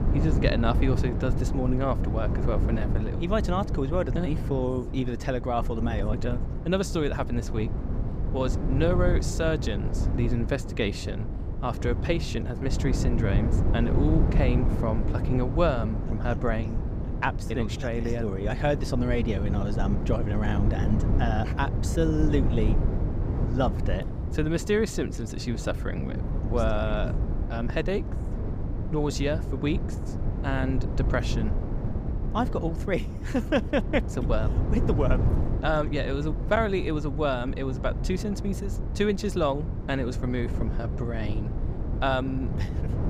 He doesn't get enough. He also does this morning after work as well for an little. He writes an article as well, doesn't yeah. he, for either the Telegraph or the Mail. So I don't. Another story that happened this week was neurosurgeons these investigation after a patient has mystery syndromes and it all came from plucking a worm from oh, her I brain Absolutely in Australia. Love this story. I heard this on the radio when I was um, driving around and uh, absolutely. Loved it. So the mysterious symptoms that she was suffering with were um, headaches, nausea for weeks, and depression. I've got all three. it's a worm. with the worm, um, yeah. It was a, apparently it was a worm. It was about two centimeters, two inches long, and it was removed from her brain. Um,